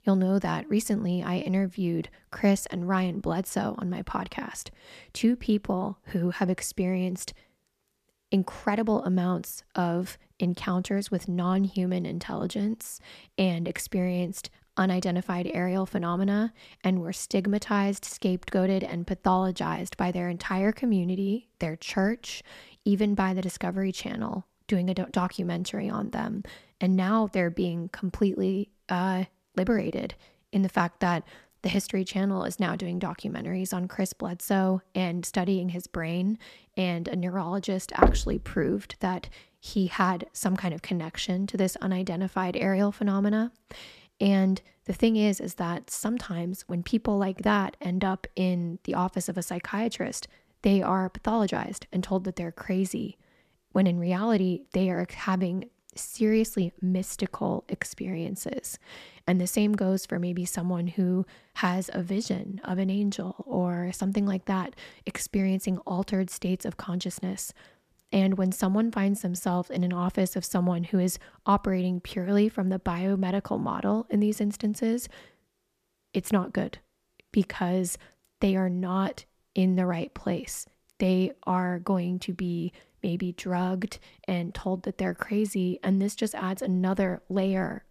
you'll know that recently I interviewed Chris and Ryan Bledsoe on my podcast, two people who have experienced incredible amounts of encounters with non-human intelligence and experienced unidentified aerial phenomena and were stigmatized, scapegoated and pathologized by their entire community, their church, even by the discovery channel doing a documentary on them. And now they're being completely uh liberated in the fact that the history channel is now doing documentaries on Chris Bledsoe and studying his brain and a neurologist actually proved that he had some kind of connection to this unidentified aerial phenomena. And the thing is, is that sometimes when people like that end up in the office of a psychiatrist, they are pathologized and told that they're crazy, when in reality, they are having seriously mystical experiences. And the same goes for maybe someone who has a vision of an angel or something like that, experiencing altered states of consciousness. And when someone finds themselves in an office of someone who is operating purely from the biomedical model in these instances, it's not good because they are not in the right place. They are going to be maybe drugged and told that they're crazy. And this just adds another layer